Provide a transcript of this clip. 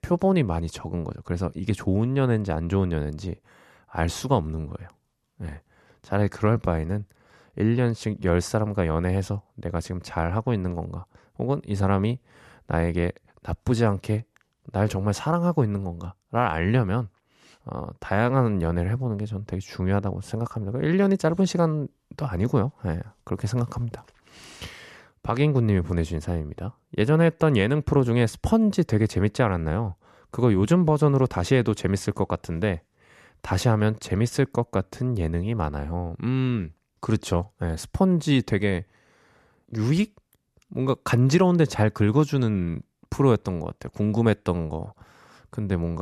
표본이 많이 적은 거죠. 그래서 이게 좋은 연애인지 안 좋은 연애인지 알 수가 없는 거예요. 예. 네. 차라리 그럴 바에는, 1년씩 10사람과 연애해서 내가 지금 잘하고 있는건가 혹은 이 사람이 나에게 나쁘지 않게 날 정말 사랑하고 있는건가 를 알려면 어, 다양한 연애를 해보는게 저는 되게 중요하다고 생각합니다 1년이 짧은 시간도 아니고요 네, 그렇게 생각합니다 박인구님이 보내주신 사연입니다 예전에 했던 예능 프로 중에 스펀지 되게 재밌지 않았나요 그거 요즘 버전으로 다시 해도 재밌을 것 같은데 다시 하면 재밌을 것 같은 예능이 많아요 음 그렇죠. 네, 스펀지 되게 유익? 뭔가 간지러운데 잘 긁어주는 프로였던 것 같아요. 궁금했던 거. 근데